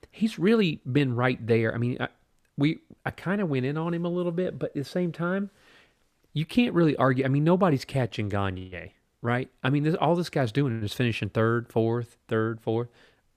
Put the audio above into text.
he's really been right there. I mean, I, we I kind of went in on him a little bit, but at the same time, you can't really argue. I mean, nobody's catching Gagne. Right. I mean, this, all this guy's doing is finishing third, fourth, third, fourth.